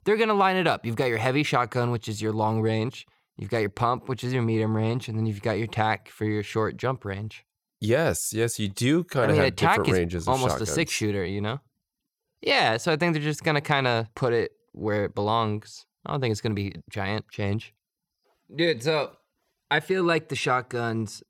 gonna line it up. You've got your heavy shotgun, which is your long range, you've got your pump, which is your medium range, and then you've got your tack for your short jump range. Yes, yes, you do kind I of short range is ranges of almost shotguns. a six shooter, you know. Yeah, so I think they're just gonna kinda put it where it belongs i don't think it's going to be a giant change dude so i feel like the shotguns